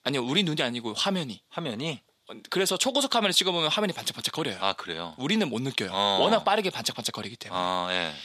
아니요, 우리 눈이 아니고 화면이. 화면이? 그래서 초고속 화면을 찍어보면 화면이 반짝반짝 거려요. 아, 그래요? 우리는 못 느껴요. 어. 워낙 빠르게 반짝반짝 거리기 때문에. 어,